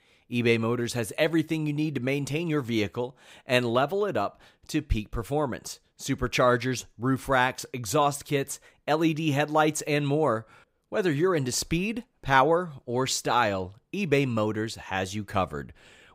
eBay Motors has everything you need to maintain your vehicle and level it up to peak performance. Superchargers, roof racks, exhaust kits, LED headlights, and more. Whether you're into speed, power, or style, eBay Motors has you covered.